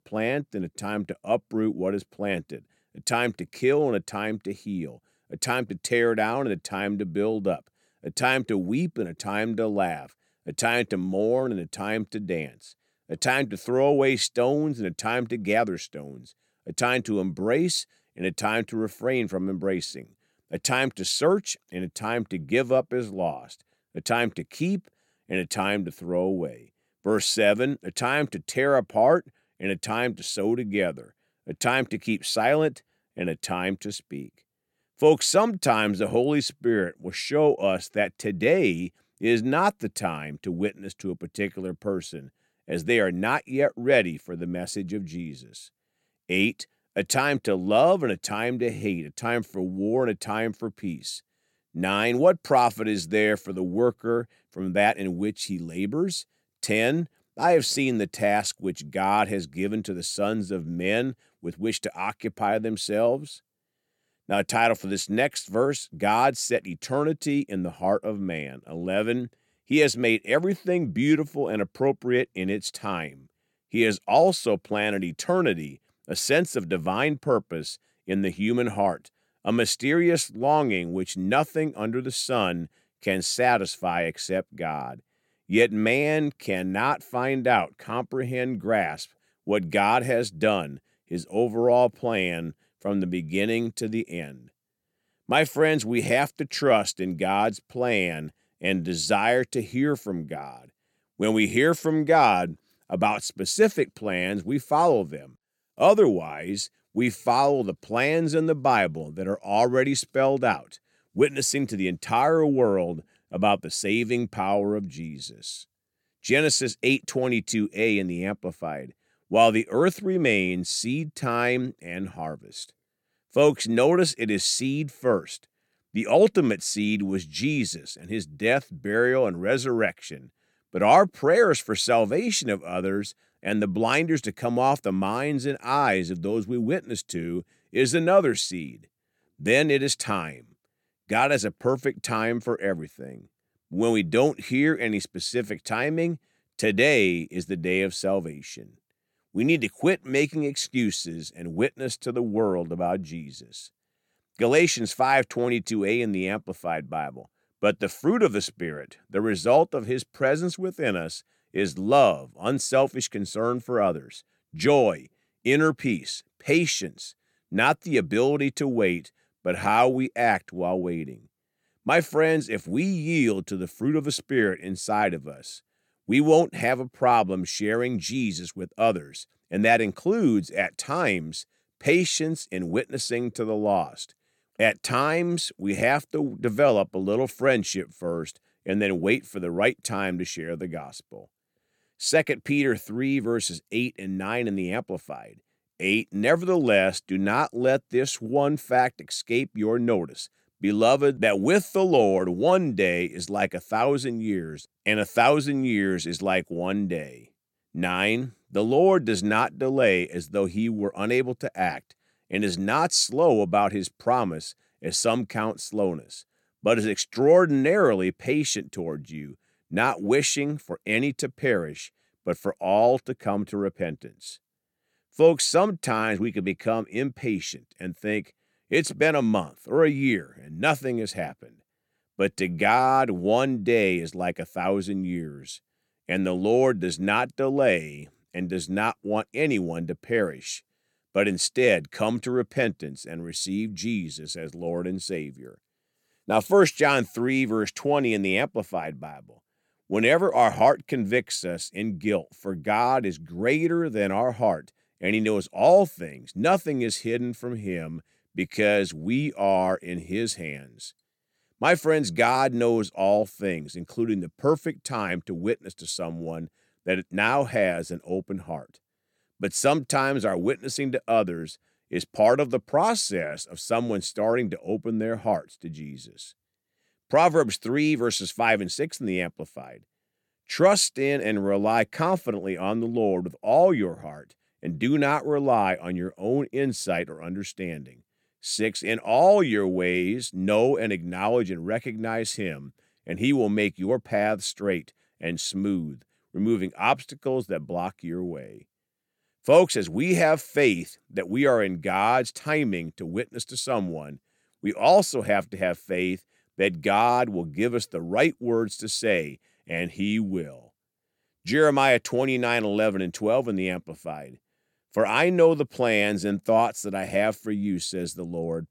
plant and a time to uproot what is planted, a time to kill and a time to heal, a time to tear down and a time to build up. A time to weep and a time to laugh, a time to mourn and a time to dance, a time to throw away stones and a time to gather stones, a time to embrace and a time to refrain from embracing, a time to search and a time to give up is lost, a time to keep and a time to throw away. Verse 7 A time to tear apart and a time to sew together, a time to keep silent and a time to speak. Folks, sometimes the Holy Spirit will show us that today is not the time to witness to a particular person, as they are not yet ready for the message of Jesus. Eight, a time to love and a time to hate, a time for war and a time for peace. Nine, what profit is there for the worker from that in which he labors? Ten, I have seen the task which God has given to the sons of men with which to occupy themselves. Now, the title for this next verse God set eternity in the heart of man. 11. He has made everything beautiful and appropriate in its time. He has also planted eternity, a sense of divine purpose in the human heart, a mysterious longing which nothing under the sun can satisfy except God. Yet man cannot find out, comprehend, grasp what God has done, his overall plan. From the beginning to the end. My friends, we have to trust in God's plan and desire to hear from God. When we hear from God about specific plans, we follow them. Otherwise, we follow the plans in the Bible that are already spelled out, witnessing to the entire world about the saving power of Jesus. Genesis 8 22a in the Amplified. While the earth remains seed time and harvest. Folks, notice it is seed first. The ultimate seed was Jesus and his death, burial, and resurrection. But our prayers for salvation of others and the blinders to come off the minds and eyes of those we witness to is another seed. Then it is time. God has a perfect time for everything. When we don't hear any specific timing, today is the day of salvation. We need to quit making excuses and witness to the world about Jesus. Galatians 5:22a in the Amplified Bible, but the fruit of the spirit, the result of his presence within us is love, unselfish concern for others, joy, inner peace, patience, not the ability to wait, but how we act while waiting. My friends, if we yield to the fruit of the spirit inside of us, we won't have a problem sharing Jesus with others, and that includes, at times, patience in witnessing to the lost. At times, we have to develop a little friendship first and then wait for the right time to share the gospel. 2 Peter 3 verses 8 and 9 in the Amplified. Eight, nevertheless, do not let this one fact escape your notice. Beloved, that with the Lord one day is like a thousand years, and a thousand years is like one day. Nine. The Lord does not delay as though he were unable to act, and is not slow about his promise, as some count slowness, but is extraordinarily patient towards you, not wishing for any to perish, but for all to come to repentance. Folks, sometimes we can become impatient and think, it's been a month or a year and nothing has happened but to god one day is like a thousand years and the lord does not delay and does not want anyone to perish but instead come to repentance and receive jesus as lord and savior now first john 3 verse 20 in the amplified bible whenever our heart convicts us in guilt for god is greater than our heart and he knows all things nothing is hidden from him because we are in his hands my friends god knows all things including the perfect time to witness to someone that it now has an open heart but sometimes our witnessing to others is part of the process of someone starting to open their hearts to jesus. proverbs 3 verses five and six in the amplified trust in and rely confidently on the lord with all your heart and do not rely on your own insight or understanding six in all your ways know and acknowledge and recognize him and he will make your path straight and smooth removing obstacles that block your way. folks as we have faith that we are in god's timing to witness to someone we also have to have faith that god will give us the right words to say and he will jeremiah twenty nine eleven and twelve in the amplified. For I know the plans and thoughts that I have for you says the Lord